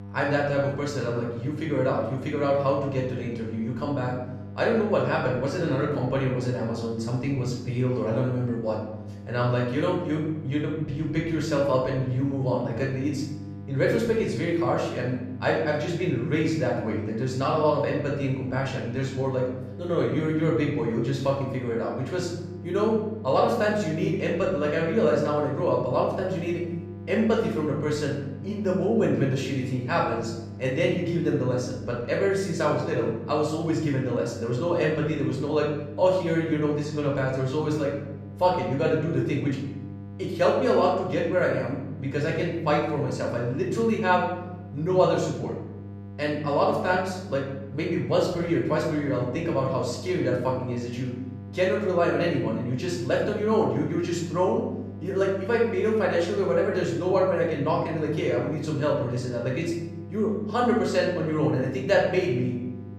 I, I'm that type of person. I'm like, you figure it out. You figure out how to get to the interview. You come back. I don't know what happened. Was it another company or was it Amazon? Something was failed, or I don't remember what. And I'm like, you know, you you you pick yourself up and you move on. Like it's. In retrospect, it's very harsh, and I've just been raised that way. That there's not a lot of empathy and compassion. There's more like, no, no, you're you're a big boy. You'll just fucking figure it out. Which was, you know, a lot of times you need empathy. Like I realize now when I grow up, a lot of times you need empathy from the person in the moment when the shitty thing happens, and then you give them the lesson. But ever since I was little, I was always given the lesson. There was no empathy. There was no like, oh, here, you know, this is gonna pass. There was always like, fuck it, you gotta do the thing. Which it helped me a lot to get where I am because I can fight for myself. I literally have no other support. And a lot of times, like maybe once per year, twice per year, I'll think about how scary that fucking is that you cannot rely on anyone and you're just left on your own. You're just thrown. You're like if I fail financially or whatever, there's no one where I can knock and be like, hey, I would need some help or this and that. Like it's, you're 100% on your own. And I think that made me